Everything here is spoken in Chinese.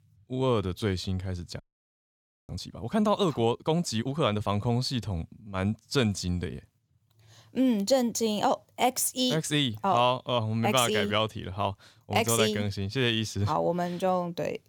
乌二的最新开始讲起吧。我看到俄国攻击乌克兰的防空系统，蛮震惊的耶。嗯，震惊哦！X 一 X 一，XE, XE, 哦 XE, 好哦，我們没办法改标题了。好，我们都在更新，XE, 谢谢医师。好，我们就对